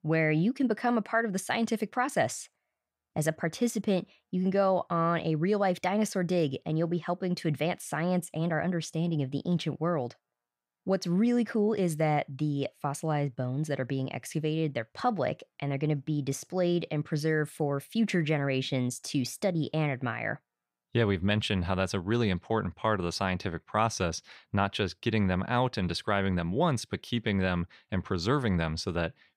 where you can become a part of the scientific process as a participant you can go on a real life dinosaur dig and you'll be helping to advance science and our understanding of the ancient world What's really cool is that the fossilized bones that are being excavated, they're public and they're going to be displayed and preserved for future generations to study and admire. Yeah, we've mentioned how that's a really important part of the scientific process, not just getting them out and describing them once, but keeping them and preserving them so that